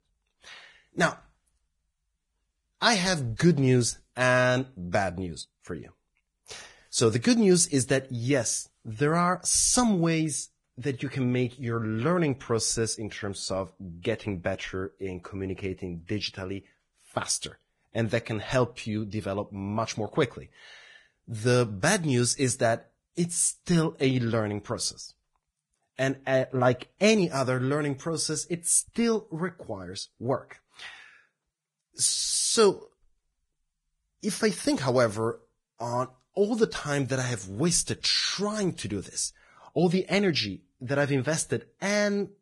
Now, I have good news and bad news for you. So, the good news is that yes, there are some ways that you can make your learning process in terms of getting better in communicating digitally faster, and that can help you develop much more quickly. The bad news is that it's still a learning process. And like any other learning process, it still requires work. So, if I think, however, on all the time that I have wasted trying to do this, all the energy that I've invested and